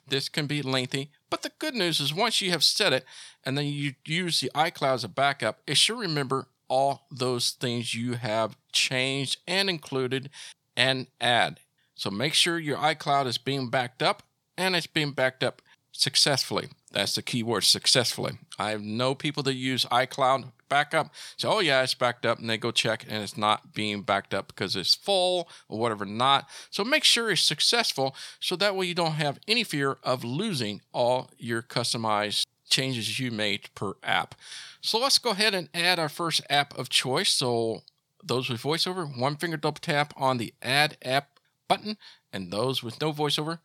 This can be lengthy, but the good news is once you have set it and then you use the iCloud as a backup, it should remember all those things you have changed and included and add. So make sure your iCloud is being backed up and it's being backed up. Successfully. That's the key word successfully. I have no people that use iCloud backup. So, oh, yeah, it's backed up. And they go check and it's not being backed up because it's full or whatever not. So, make sure it's successful so that way you don't have any fear of losing all your customized changes you made per app. So, let's go ahead and add our first app of choice. So, those with voiceover, one finger double tap on the add app button. And those with no voiceover,